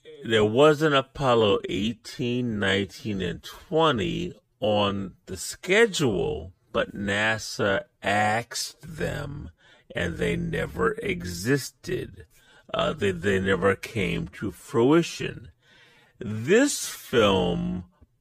there wasn't Apollo 18, 19, and 20 on the schedule, but NASA axed them, and they never existed. Uh, they, they never came to fruition. This film